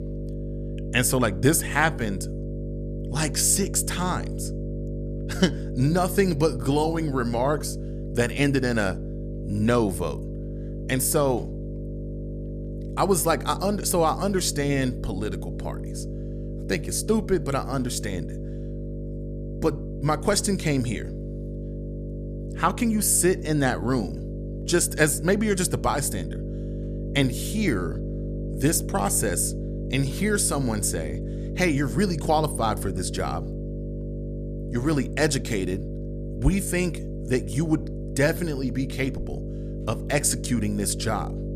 and so like this happened like 6 times nothing but glowing remarks that ended in a no vote and so i was like i und- so i understand political parties Think it's stupid, but I understand it. But my question came here. How can you sit in that room, just as maybe you're just a bystander, and hear this process and hear someone say, Hey, you're really qualified for this job. You're really educated. We think that you would definitely be capable of executing this job.